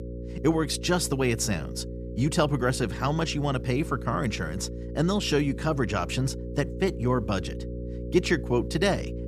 It works just the way it sounds. You tell Progressive how much you want to pay for car insurance, and they'll show you coverage options that fit your budget. Get your quote today